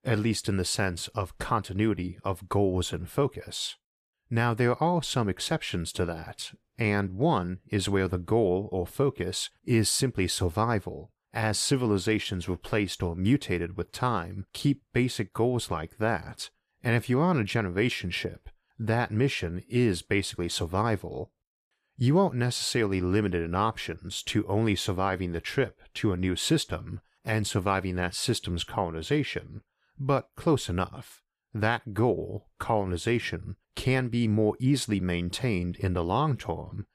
at least in the sense of continuity of goals and focus. Now there are some exceptions to that, and one is where the goal or focus is simply survival, as civilizations replaced or mutated with time keep basic goals like that, and if you're on a generation ship, that mission is basically survival. You aren't necessarily limited in options to only surviving the trip to a new system and surviving that system's colonization, but close enough. That goal, colonization, can be more easily maintained in the long term